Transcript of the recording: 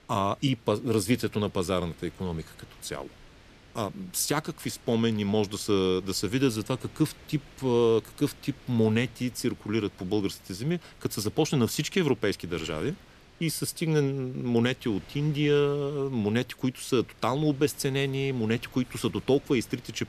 а и развитието на пазарната економика като цяло. А, всякакви спомени може да се са, да са видят за това какъв, какъв тип монети циркулират по българските земи, като се започне на всички европейски държави и се стигне монети от Индия, монети, които са тотално обесценени, монети, които са до толкова изтрити, че